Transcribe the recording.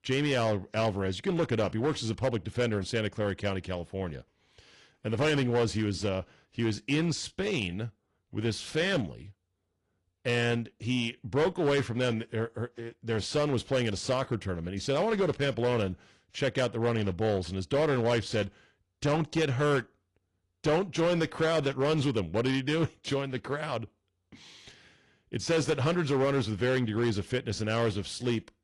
Jamie Al- Alvarez. You can look it up. He works as a public defender in Santa Clara County, California. And the funny thing was, he was, uh, he was in Spain with his family. And he broke away from them. Their, their son was playing at a soccer tournament. He said, "I want to go to Pamplona and check out the running of the bulls." And his daughter and wife said, "Don't get hurt. Don't join the crowd that runs with them." What did he do? He joined the crowd. It says that hundreds of runners with varying degrees of fitness and hours of sleep